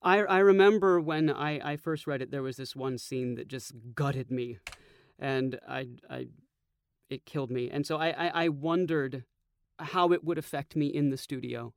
I, I remember when I, I first read it, there was this one scene that just gutted me and I, I, it killed me. And so I, I, I wondered how it would affect me in the studio.